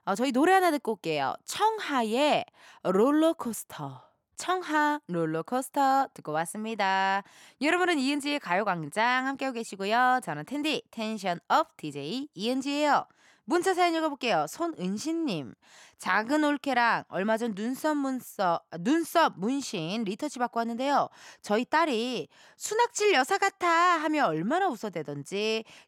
어, 저희 노래 하나 듣고 올게요. 청하의 롤러코스터. 청하 롤러코스터 듣고 왔습니다. 여러분은 이은지의 가요광장 함께하고 계시고요. 저는 텐디, 텐션업, DJ 이은지예요. 문자 사연 읽어볼게요. 손은신님. 작은 올케랑 얼마 전 눈썹 문서, 아, 눈썹 문신 리터치 받고 왔는데요. 저희 딸이 수납질 여사 같아 하며 얼마나 웃어대던지